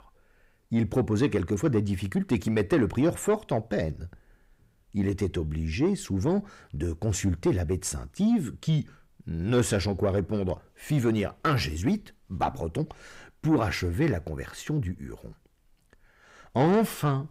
Il proposait quelquefois des difficultés qui mettaient le prieur fort en peine. Il était obligé souvent de consulter l'abbé de Saint-Yves, qui, ne sachant quoi répondre, fit venir un jésuite, Bas Breton, pour achever la conversion du Huron. Enfin.